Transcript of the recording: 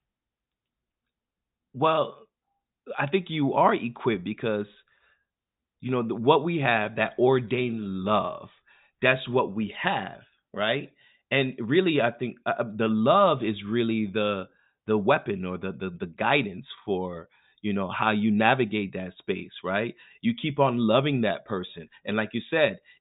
Well, I think you are equipped because. You know what we have—that ordained love. That's what we have, right? And really, I think the love is really the the weapon or the, the the guidance for you know how you navigate that space, right? You keep on loving that person, and like you said,